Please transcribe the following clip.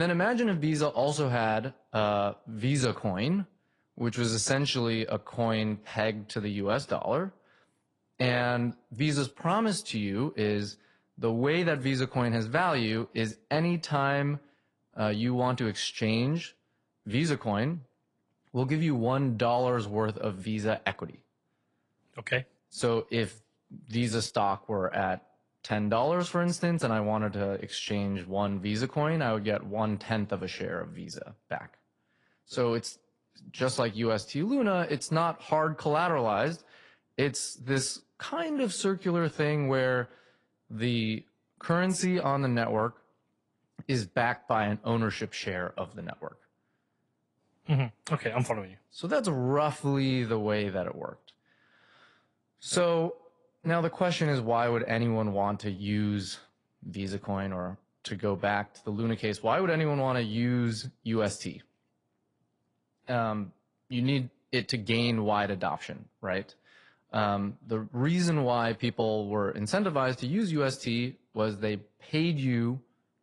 imagine if Visa also had a Visa coin, which was essentially a coin pegged to the US dollar. And Visa's promise to you is the way that Visa coin has value is anytime uh, you want to exchange Visa coin, we'll give you $1 worth of Visa equity. Okay. So if Visa stock were at $10, for instance, and I wanted to exchange one Visa coin, I would get one tenth of a share of Visa back. So it's just like UST Luna, it's not hard collateralized. It's this kind of circular thing where the currency on the network is backed by an ownership share of the network. Mm-hmm. Okay, I'm following you. So that's roughly the way that it worked. So now, the question is why would anyone want to use visacoin or to go back to the luna case? why would anyone want to use ust? Um, you need it to gain wide adoption, right? Um, the reason why people were incentivized to use ust was they paid you